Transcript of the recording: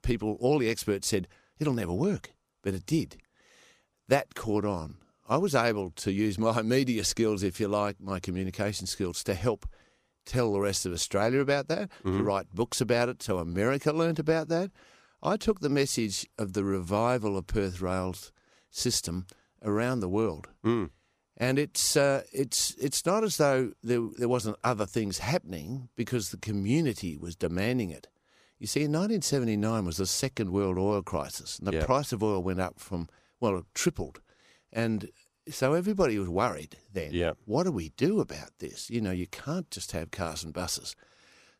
people, all the experts said it'll never work, but it did. That caught on. I was able to use my media skills, if you like, my communication skills, to help tell the rest of Australia about that, mm-hmm. to write books about it. So America learnt about that. I took the message of the revival of Perth Rail's system around the world. Mm. And it's uh, it's it's not as though there, there wasn't other things happening because the community was demanding it. You see, in 1979 was the second world oil crisis. And the yep. price of oil went up from, well, it tripled. And so everybody was worried then. Yep. What do we do about this? You know, you can't just have cars and buses.